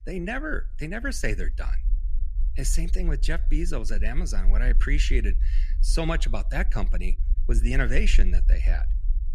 they never they never say they're done and same thing with jeff bezos at amazon what i appreciated so much about that company was the innovation that they had